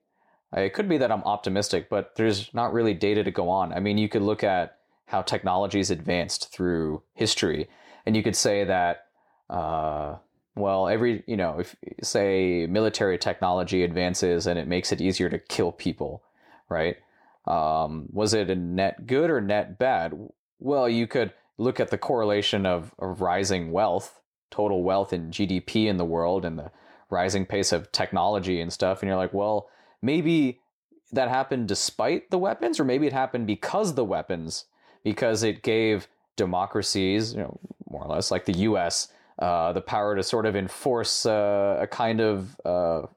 It could be that I'm optimistic, but there's not really data to go on. I mean, you could look at how technology has advanced through history, and you could say that uh, well, every you know, if say military technology advances and it makes it easier to kill people, right? Um, was it a net good or net bad? Well, you could look at the correlation of, of rising wealth total wealth and gdp in the world and the rising pace of technology and stuff and you're like well maybe that happened despite the weapons or maybe it happened because the weapons because it gave democracies you know, more or less like the us uh, the power to sort of enforce uh, a kind of uh,